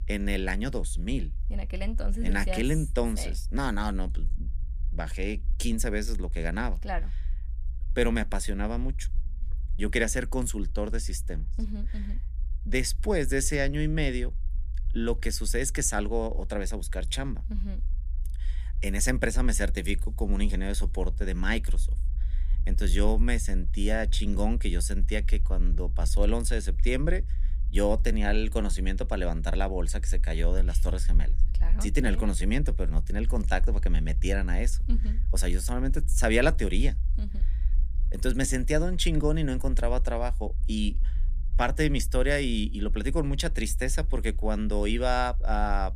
en el año 2000. Y en aquel entonces. En decías, aquel entonces. Sí. No, no, no. Bajé 15 veces lo que ganaba. Claro. Pero me apasionaba mucho. Yo quería ser consultor de sistemas. Uh-huh, uh-huh. Después de ese año y medio, lo que sucede es que salgo otra vez a buscar chamba. Uh-huh. En esa empresa me certifico como un ingeniero de soporte de Microsoft. Entonces yo me sentía chingón, que yo sentía que cuando pasó el 11 de septiembre, yo tenía el conocimiento para levantar la bolsa que se cayó de las Torres Gemelas. Claro, sí, okay. tenía el conocimiento, pero no tenía el contacto para que me metieran a eso. Uh-huh. O sea, yo solamente sabía la teoría. Uh-huh. Entonces me sentía don chingón y no encontraba trabajo. Y parte de mi historia, y, y lo platico con mucha tristeza, porque cuando iba a